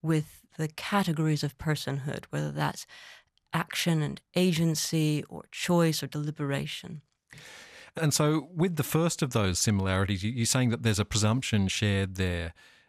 with the categories of personhood, whether that's action and agency or choice or deliberation. and so with the first of those similarities, you're saying that there's a presumption shared there